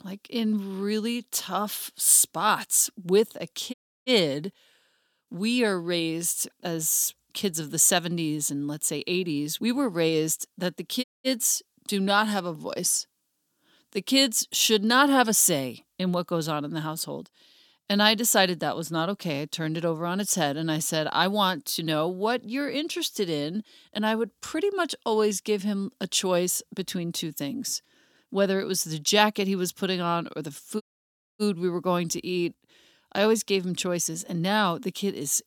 like in really tough spots with a kid. We are raised as kids of the 70s and let's say 80s, we were raised that the kids do not have a voice. The kids should not have a say in what goes on in the household. And I decided that was not okay. I turned it over on its head and I said, I want to know what you're interested in. And I would pretty much always give him a choice between two things. Whether it was the jacket he was putting on or the food we were going to eat, I always gave him choices. And now the kid is